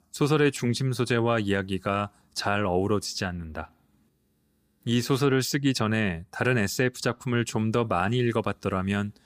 소설의 중심 소재와 이야기가 잘 어우러지지 않는다. 이 소설을 쓰기 전에 다른 SF 작품을 좀더 많이 읽어봤더라면